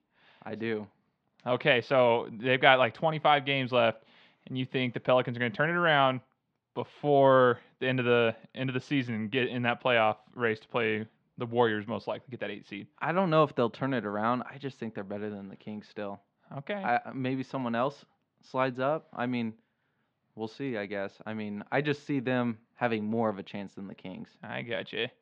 I do. Okay, so they've got like 25 games left, and you think the Pelicans are going to turn it around before the end, of the end of the season and get in that playoff race to play. The Warriors most likely get that eight seed. I don't know if they'll turn it around. I just think they're better than the Kings still. Okay, I, maybe someone else slides up. I mean, we'll see. I guess. I mean, I just see them having more of a chance than the Kings. I gotcha. I